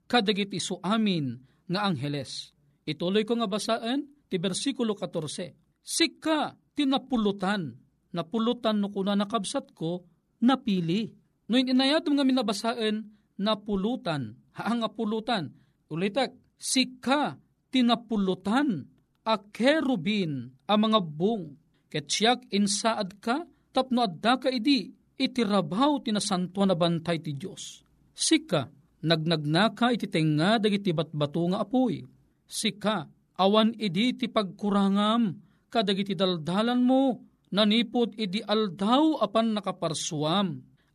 kadagit isu amin nga angeles. Ituloy ko nga basaan ti versikulo 14. Sika tinapulutan, napulutan no kuna nakabsat ko, napili. Ngayon inayad nga minabasaan, napulutan, haang apulutan. Ulitak, sika tinapulutan, a kerubin, a mga bung, ketsyak insaad ka, tapno adda ka idi, iti rabaw na bantay ti Diyos. Sika, nagnagnaka iti tenga dagiti batbato nga apoy. Sika, awan idi ti pagkurangam ka dagiti daldalan mo, nanipot idi aldaw apan nakaparsuam,